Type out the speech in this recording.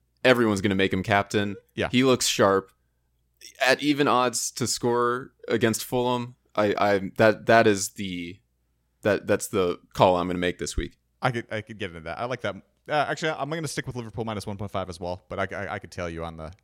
Everyone's going to make him captain. Yeah, he looks sharp at even odds to score against fulham i i that that is the that that's the call i'm gonna make this week i could i could get into that i like that uh, actually i'm gonna stick with liverpool minus 1.5 as well but i i, I could tell you on the